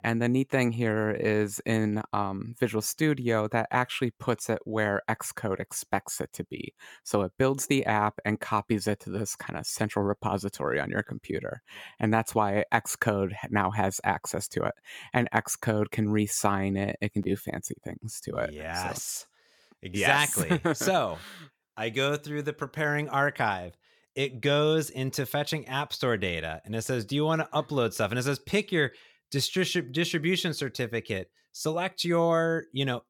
And the neat thing here is in um, Visual Studio, that actually puts it where Xcode expects it to be. So it builds the app and copies it to this kind of central repository on your computer. And that's why Xcode now has access to it. And Xcode can re sign it, it can do fancy things to it. Yes, so. exactly. Yes. so I go through the preparing archive it goes into fetching app store data and it says do you want to upload stuff and it says pick your distribution certificate select your you know